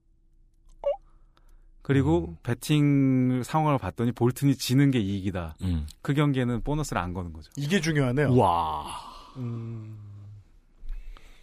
그리고 음. 배팅 상황을 봤더니 볼튼이 지는 게 이익이다. 음. 그 경기에는 보너스를 안 거는 거죠. 이게 중요하네요. 와.